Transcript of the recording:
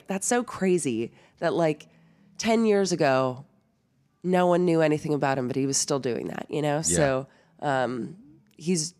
that's so crazy that, like, 10 years ago, no one knew anything about him, but he was still doing that, you know? Yeah. So, yeah. Um, He's